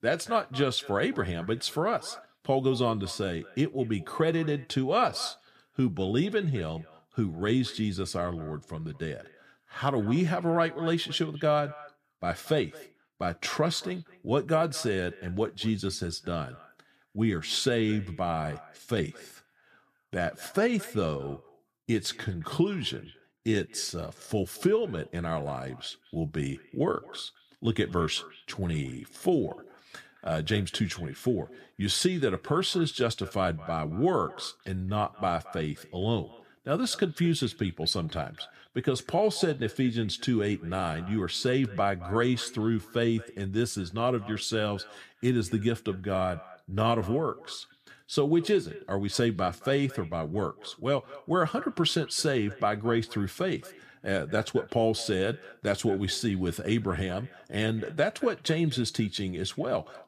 That's not just for Abraham, but it's for us. Paul goes on to say, it will be credited to us who believe in him. Who raised Jesus our Lord from the dead? How do we have a right relationship with God? By faith, by trusting what God said and what Jesus has done. We are saved by faith. That faith, though, its conclusion, its uh, fulfillment in our lives will be works. Look at verse 24, uh, James 2 24. You see that a person is justified by works and not by faith alone. Now, this confuses people sometimes because Paul said in Ephesians 2, 8, 9, you are saved by grace through faith, and this is not of yourselves. It is the gift of God, not of works. So which is it? Are we saved by faith or by works? Well, we're 100% saved by grace through faith. Uh, that's what Paul said. That's what we see with Abraham. And that's what James is teaching as well.